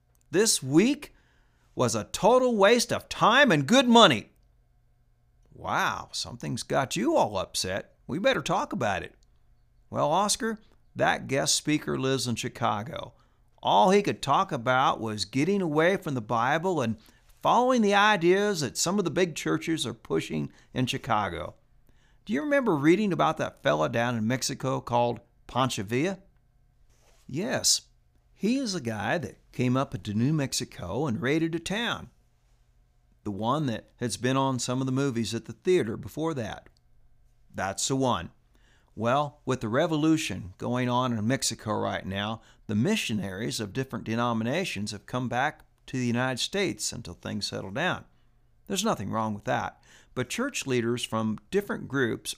"this week was a total waste of time and good money." "wow! something's got you all upset. we better talk about it." "well, oscar, that guest speaker lives in chicago. All he could talk about was getting away from the Bible and following the ideas that some of the big churches are pushing in Chicago. Do you remember reading about that fellow down in Mexico called Pancho Villa? Yes, he is a guy that came up into New Mexico and raided a town. The one that has been on some of the movies at the theater before that—that's the one. Well, with the revolution going on in Mexico right now. The missionaries of different denominations have come back to the United States until things settle down. There's nothing wrong with that. But church leaders from different groups